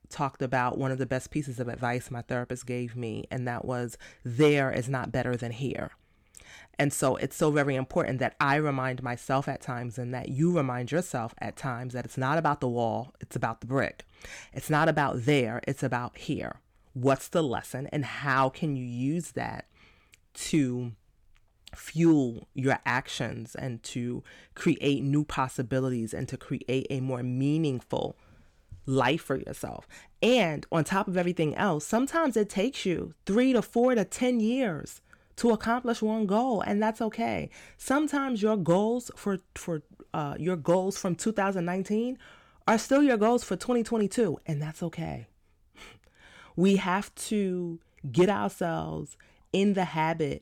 talked about one of the best pieces of advice my therapist gave me, and that was there is not better than here. And so it's so very important that I remind myself at times and that you remind yourself at times that it's not about the wall, it's about the brick. It's not about there, it's about here. What's the lesson, and how can you use that to fuel your actions and to create new possibilities and to create a more meaningful life for yourself? And on top of everything else, sometimes it takes you three to four to ten years to accomplish one goal, and that's okay. Sometimes your goals for for uh, your goals from two thousand nineteen are still your goals for twenty twenty two, and that's okay. We have to get ourselves in the habit